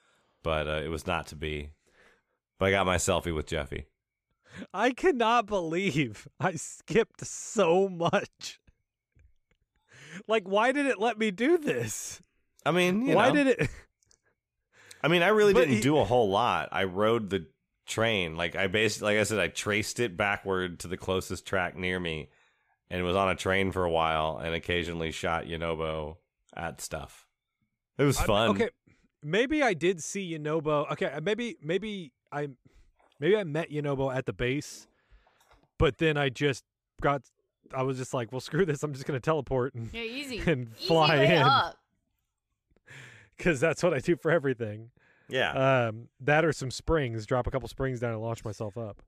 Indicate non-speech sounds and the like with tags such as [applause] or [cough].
but uh, it was not to be but I got my selfie with jeffy. I cannot believe I skipped so much like why did it let me do this i mean you why know. did it i mean i really but didn't he- do a whole lot i rode the train like i basically like i said i traced it backward to the closest track near me and was on a train for a while and occasionally shot yonobo at stuff it was fun I, okay maybe i did see yonobo okay maybe maybe i maybe i met yonobo at the base but then i just got I was just like, "Well, screw this! I'm just going to teleport and, yeah, easy. and fly easy in," because [laughs] that's what I do for everything. Yeah, um that or some springs. Drop a couple springs down and launch myself up.